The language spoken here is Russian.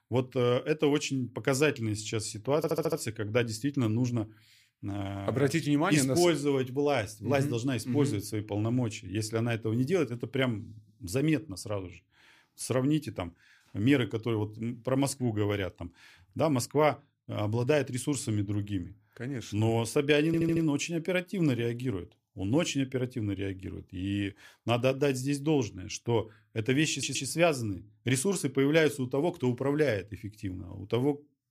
Вот э, это очень показательная сейчас ситуация, когда действительно нужно э, внимание использовать на... власть. Власть угу, должна использовать угу. свои полномочия. Если она этого не делает, это прям заметно сразу же. Сравните там меры, которые вот про Москву говорят там, да. Москва обладает ресурсами другими. Конечно. Но Собянин очень оперативно реагирует. Он очень оперативно реагирует. И надо отдать здесь должное, что это вещи связаны. Ресурсы появляются у того, кто управляет эффективно. У того,